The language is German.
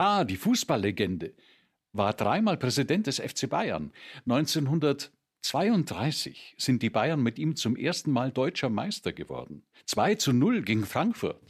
die Fußballlegende. War dreimal Präsident des FC Bayern. 1900. 32 sind die Bayern mit ihm zum ersten Mal deutscher Meister geworden. 2 zu 0 gegen Frankfurt.